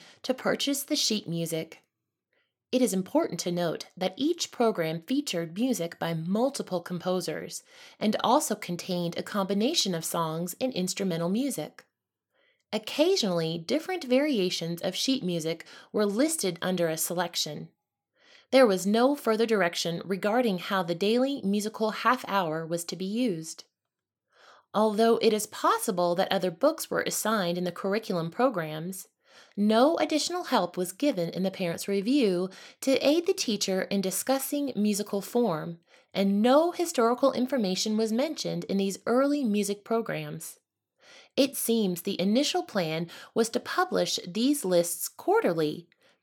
to purchase the sheet music. It is important to note that each program featured music by multiple composers and also contained a combination of songs and instrumental music. Occasionally, different variations of sheet music were listed under a selection. There was no further direction regarding how the daily musical half hour was to be used. Although it is possible that other books were assigned in the curriculum programs, no additional help was given in the parents' review to aid the teacher in discussing musical form, and no historical information was mentioned in these early music programs. It seems the initial plan was to publish these lists quarterly,